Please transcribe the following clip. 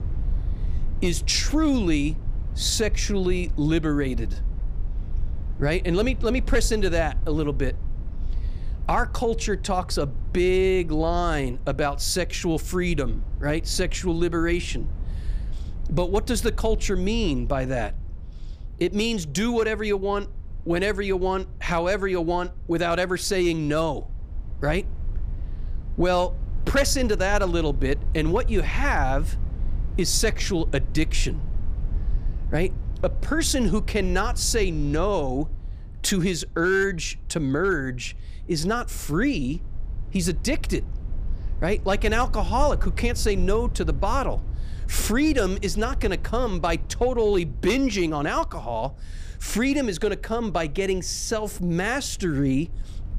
is truly sexually liberated right and let me let me press into that a little bit our culture talks a big line about sexual freedom right sexual liberation but what does the culture mean by that it means do whatever you want whenever you want however you want without ever saying no Right? Well, press into that a little bit, and what you have is sexual addiction. Right? A person who cannot say no to his urge to merge is not free. He's addicted, right? Like an alcoholic who can't say no to the bottle. Freedom is not gonna come by totally binging on alcohol, freedom is gonna come by getting self mastery.